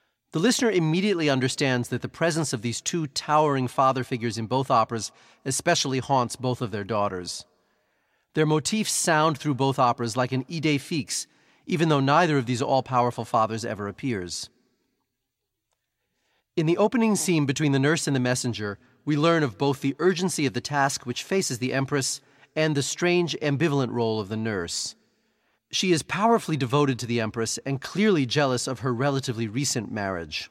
The listener immediately understands that the presence of these two towering father figures in both operas. Especially haunts both of their daughters. Their motifs sound through both operas like an ide fixe, even though neither of these all powerful fathers ever appears. In the opening scene between the nurse and the messenger, we learn of both the urgency of the task which faces the Empress and the strange, ambivalent role of the nurse. She is powerfully devoted to the Empress and clearly jealous of her relatively recent marriage.